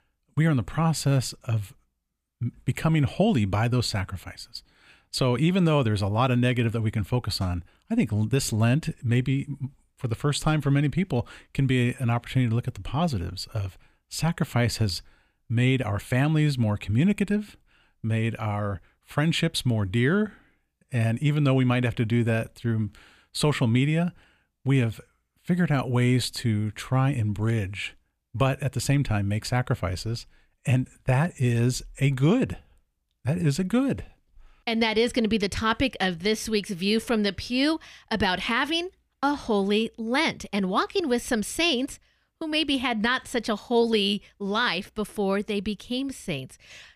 we are in the process of becoming holy by those sacrifices. So even though there's a lot of negative that we can focus on, I think this Lent, maybe for the first time for many people, can be an opportunity to look at the positives of sacrifice. Has Made our families more communicative, made our friendships more dear. And even though we might have to do that through social media, we have figured out ways to try and bridge, but at the same time, make sacrifices. And that is a good. That is a good. And that is going to be the topic of this week's View from the Pew about having a Holy Lent and walking with some saints who maybe had not such a holy life before they became saints.